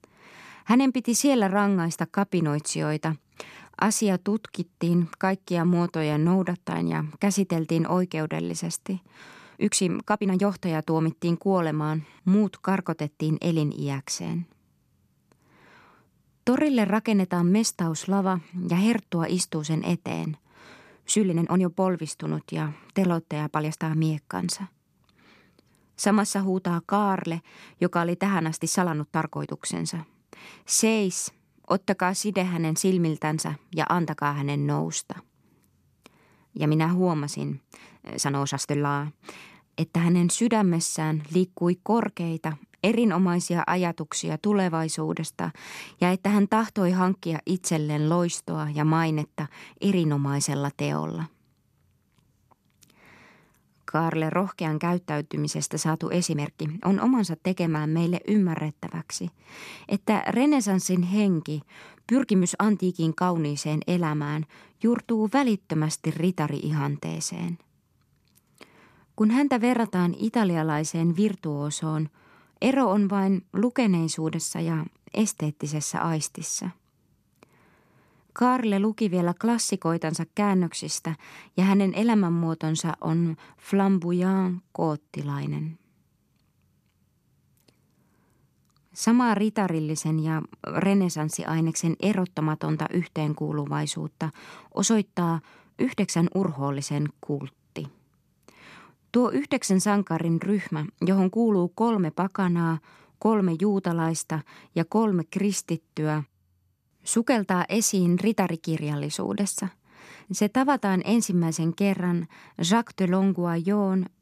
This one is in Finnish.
Hänen piti siellä rangaista kapinoitsijoita. Asia tutkittiin kaikkia muotoja noudattaen ja käsiteltiin oikeudellisesti. Yksi kapinan johtaja tuomittiin kuolemaan, muut karkotettiin eliniäkseen. Torille rakennetaan mestauslava ja herttua istuu sen eteen – Syllinen on jo polvistunut ja telottaja paljastaa miekkansa. Samassa huutaa Kaarle, joka oli tähän asti salannut tarkoituksensa. Seis, ottakaa side hänen silmiltänsä ja antakaa hänen nousta. Ja minä huomasin, sanoo Sastellaa, että hänen sydämessään liikkui korkeita erinomaisia ajatuksia tulevaisuudesta ja että hän tahtoi hankkia itselleen loistoa ja mainetta erinomaisella teolla. Karle rohkean käyttäytymisestä saatu esimerkki on omansa tekemään meille ymmärrettäväksi, että renesanssin henki, pyrkimys antiikin kauniiseen elämään, jurtuu välittömästi ritariihanteeseen. Kun häntä verrataan italialaiseen virtuosoon, Ero on vain lukeneisuudessa ja esteettisessä aistissa. Karle luki vielä klassikoitansa käännöksistä, ja hänen elämänmuotonsa on flambujaan koottilainen. Sama ritarillisen ja renessanssiaineksen erottamatonta yhteenkuuluvaisuutta osoittaa yhdeksän urhoollisen kulttuurin. Tuo yhdeksän sankarin ryhmä, johon kuuluu kolme pakanaa, kolme juutalaista ja kolme kristittyä, sukeltaa esiin ritarikirjallisuudessa. Se tavataan ensimmäisen kerran Jacques de Longuayon